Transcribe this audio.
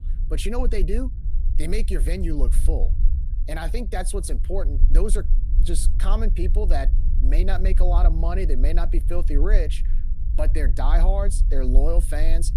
but you know what they do? They make your venue look full. And I think that's what's important. Those are just common people that may not make a lot of money, they may not be filthy rich but they're diehards they're loyal fans